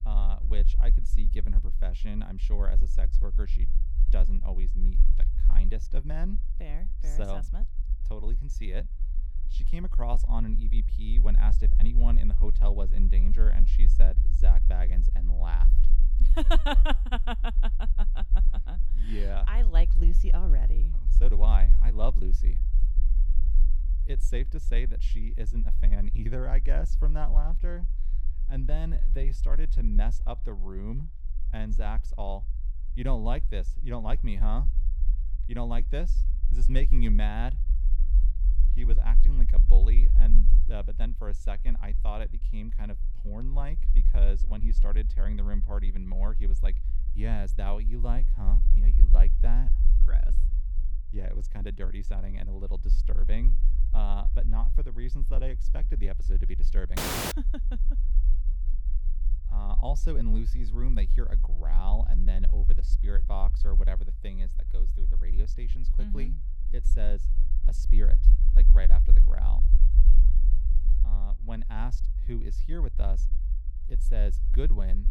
uh, which i could see given her profession i'm sure as a sex worker she doesn't always meet the kindest of men fair fair so, assessment totally can see it she came across on an evp when asked if anyone in the hotel was in danger and she said zach baggins and laughed yeah, I like Lucy already, so do I. I love Lucy. It's safe to say that she isn't a fan either, I guess, from that laughter. And then they started to mess up the room, and Zach's all you don't like this, you don't like me, huh? You don't like this, is this making you mad? He was acting like a bully and uh, but then, for a second, I thought it became kind of porn-like because when he started tearing the room apart even more, he was like, "Yeah, is that what you like, huh? Yeah, you like that." Gross. Yeah, it was kind of dirty-sounding and a little disturbing, uh, but not for the reasons that I expected the episode to be disturbing. uh, also, in Lucy's room, they hear a growl, and then over the spirit box or whatever the thing is that goes through the radio stations quickly, mm-hmm. it says a spirit, like right after the growl. Uh, when asked who is here with us, it says Goodwin,